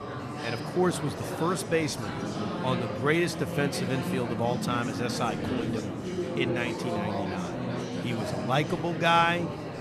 and of course, was the first baseman on the greatest defensive infield of all time, as SI coined him. In 1999, he was a likable guy.